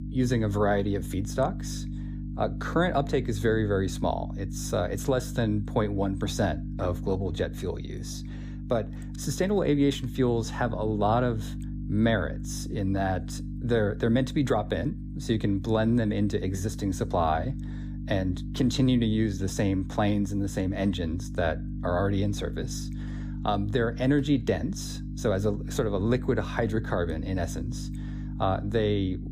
using a variety of feedstocks uh, current uptake is very, very small. It's, uh, it's less than 0.1% of global jet fuel use. But sustainable aviation fuels have a lot of merits in that they're, they're meant to be drop in, so you can blend them into existing supply and continue to use the same planes and the same engines that are already in service. Um, they're energy dense, so as a sort of a liquid hydrocarbon in essence. Uh, they